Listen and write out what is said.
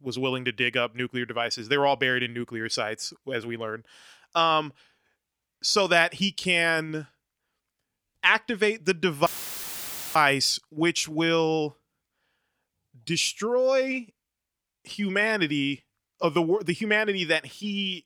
was willing to dig up nuclear devices. They were all buried in nuclear sites, as we learn, um, so that he can activate the device, which will destroy humanity of the the humanity that he